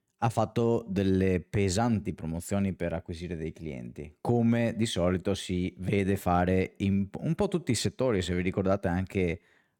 ha fatto delle pesanti promozioni per acquisire dei clienti, come di solito si vede fare in un po' tutti i settori, se vi ricordate anche,